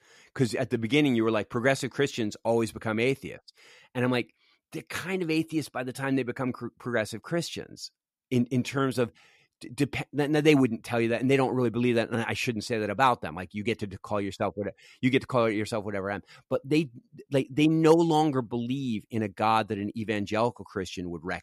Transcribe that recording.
because at the beginning you were like progressive Christians always become atheists, and I'm like they're kind of atheists by the time they become cr- progressive Christians in in terms of. De- de- de- they wouldn't tell you that, and they don't really believe that, and I shouldn't say that about them. Like you get to, to call yourself whatever you get to call yourself whatever. I am. But they like, they no longer believe in a god that an evangelical Christian would